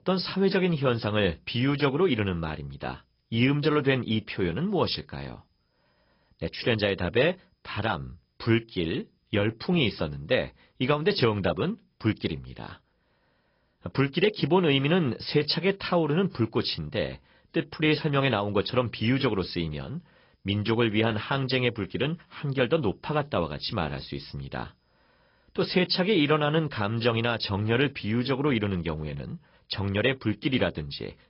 사회적인 현상을 비유적으로 이루는 말입니다. 이음절로 된이 표현은 무엇일까요? 네, 출연자의 답에 바람, 불길, 열풍이 있었는데 이 가운데 정답은 불길입니다. 불길의 기본 의미는 세차게 타오르는 불꽃인데 뜻풀이 설명에 나온 것처럼 비유적으로 쓰이면 민족을 위한 항쟁의 불길은 한결 더 높아갔다와 같이 말할 수 있습니다. 또 세차게 일어나는 감정이나 정열을 비유적으로 이루는 경우에는 정열의 불길이라든지